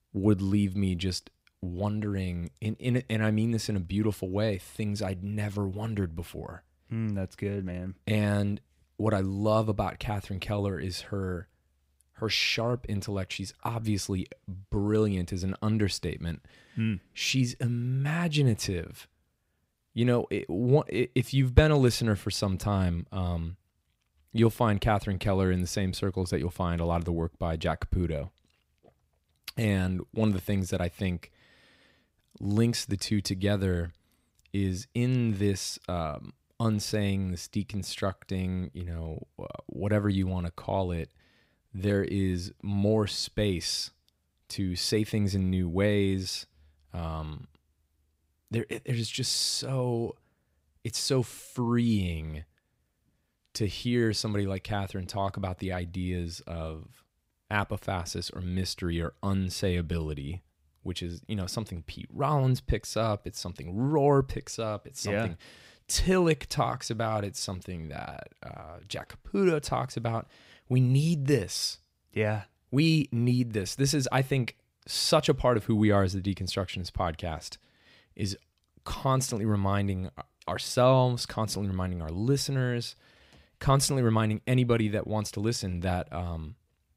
would leave me just wondering and, and i mean this in a beautiful way things i'd never wondered before mm, that's good man and what i love about katherine keller is her her sharp intellect she's obviously brilliant is an understatement mm. she's imaginative you know, it, if you've been a listener for some time, um, you'll find Catherine Keller in the same circles that you'll find a lot of the work by Jack Caputo. And one of the things that I think links the two together is in this um, unsaying, this deconstructing, you know, whatever you want to call it, there is more space to say things in new ways, um, there, it, there's just so, it's so freeing to hear somebody like Catherine talk about the ideas of apophasis or mystery or unsayability, which is, you know, something Pete Rollins picks up. It's something Roar picks up. It's something yeah. Tillich talks about. It's something that uh, Jack Caputo talks about. We need this. Yeah. We need this. This is, I think, such a part of who we are as the Deconstructionist Podcast is constantly reminding ourselves constantly reminding our listeners constantly reminding anybody that wants to listen that um,